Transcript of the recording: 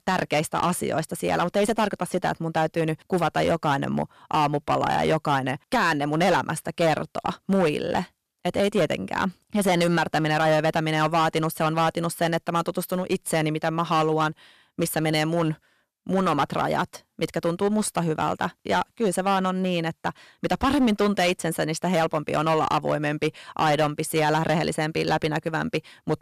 tärkeistä asioista siellä, mutta ei se tarkoita sitä, että mun täytyy nyt kuvata jokainen mun aamupala ja jokainen käänne mun elämästä kertoa muille että ei tietenkään. Ja sen ymmärtäminen, rajojen vetäminen on vaatinut, se on vaatinut sen, että mä oon tutustunut itseeni, mitä mä haluan, missä menee mun mun omat rajat, mitkä tuntuu musta hyvältä. Ja kyllä se vaan on niin, että mitä paremmin tuntee itsensä, niin sitä helpompi on olla avoimempi, aidompi siellä, rehellisempi, läpinäkyvämpi.